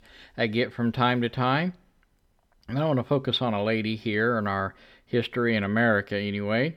get from time to time. And I want to focus on a lady here in our history in America, anyway.